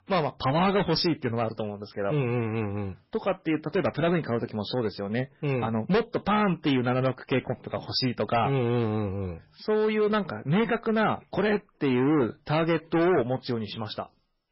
まあ、まあパワーが欲しいっていうのはあると思うんですけどうんうんうん、うん。とかっていう例えばプラグイン買う時もそうですよね、うん、あのもっとパーンっていう76系コンプが欲しいとか、うんうんうんうん、そういうなんか明確なこれっていうターゲットを持つようにしました。